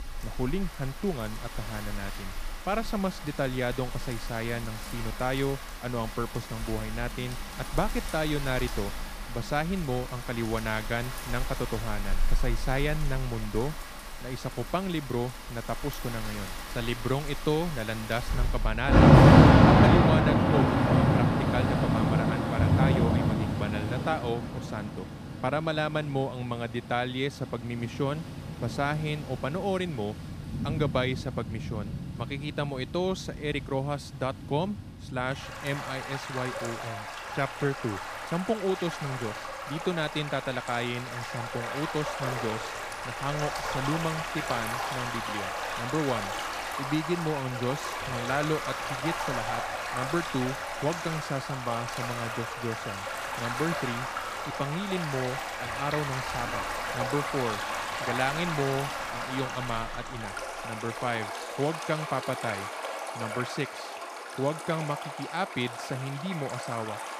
na huling hantungan at tahanan natin. Para sa mas detalyadong kasaysayan ng sino tayo, ano ang purpose ng buhay natin, at bakit tayo narito, basahin mo ang kaliwanagan ng katotohanan, kasaysayan ng mundo, na isa ko pang libro na ko na ngayon. Sa librong ito na landas ng kabanalan, ipapaliwanag ko ang mga praktikal na pamamaraan para tayo ay maging banal na tao o santo. Para malaman mo ang mga detalye sa pagmimisyon, basahin o panoorin mo ang gabay sa pagmisyon. Makikita mo ito sa ericrojas.com slash misyon. Chapter 2 Sampung utos ng Diyos Dito natin tatalakayin ang sampung utos ng Diyos na hango sa lumang tipan ng Biblia. Number one, ibigin mo ang Diyos ng lalo at higit sa lahat. Number two, huwag kang sasamba sa mga Diyos-Diyosan. Number three, ipangilin mo ang araw ng Sabbath. Number four, galangin mo ang iyong ama at ina. Number five, huwag kang papatay. Number six, huwag kang makikiapid sa hindi mo asawa.